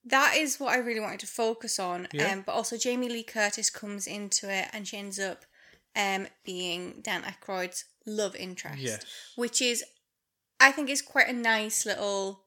that is what I really wanted to focus on. Yeah. Um, but also Jamie Lee Curtis comes into it and she ends up um being Dan Aykroyd's love interest, yes. which is I think is quite a nice little